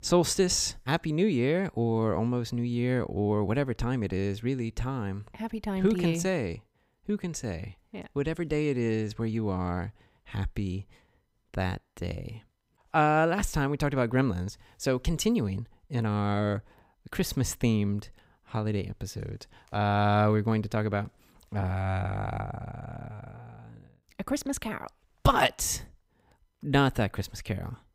solstice. Happy New Year, or almost New Year, or whatever time it is. Really, time. Happy time. Who to can you? say? Who can say? Yeah. Whatever day it is where you are, happy that day. Uh, last time we talked about gremlins, so continuing in our christmas-themed holiday episode, uh, we're going to talk about uh, a christmas carol. but not that christmas carol.